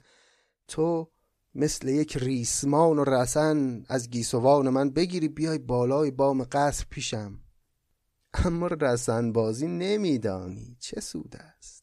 تو مثل یک ریسمان و رسن از گیسوان من بگیری بیای بالای بام قصر پیشم اما رسن بازی نمیدانی چه سود